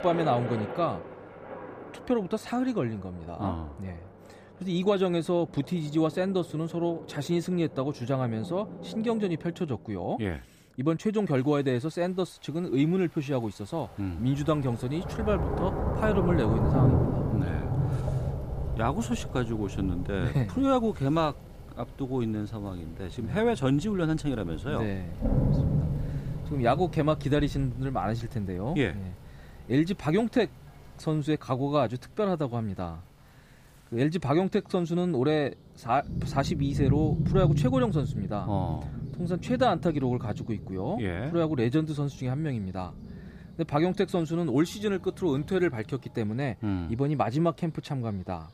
밤에 나온 거니까 투표로부터 사흘이 걸린 겁니다. 예. 어. 네. 그래서 이 과정에서 부티지지와 샌더스는 서로 자신이 승리했다고 주장하면서 신경전이 펼쳐졌고요. 예. 이번 최종 결과에 대해서 샌더스 측은 의문을 표시하고 있어서 음. 민주당 경선이 출발부터 파열음을 내고 있는 상황입니다. 네. 야구 소식 가지고 오셨는데 네. 프로야구 개막 앞두고 있는 상황인데 지금 네. 해외 전지훈련 한창이라면서요. 네. 그렇습니다. 지금 야구 개막 기다리시는 분들 많으실 텐데요. 예. 네. LG 박용택 선수의 각오가 아주 특별하다고 합니다. 그 LG 박용택 선수는 올해 사, 42세로 프로야구 최고령 선수입니다. 어. 통산 최다 안타 기록을 가지고 있고요. 예. 프로야구 레전드 선수 중에 한 명입니다. 근데 박용택 선수는 올 시즌을 끝으로 은퇴를 밝혔기 때문에 음. 이번이 마지막 캠프 참가입니다.